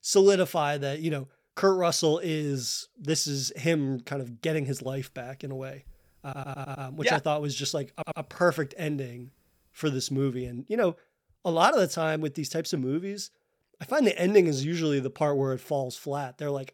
solidify that you know Kurt Russell is this is him kind of getting his life back in a way. Um, which yeah. I thought was just like a perfect ending for this movie. And, you know, a lot of the time with these types of movies, I find the ending is usually the part where it falls flat. They're like,